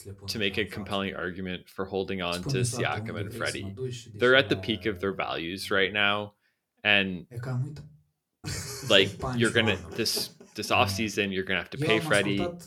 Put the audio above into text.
to make a compelling argument for holding on to Siakam and Freddie. They're at the peak of their values right now, and like you're gonna this this off season you're gonna have to pay Freddie.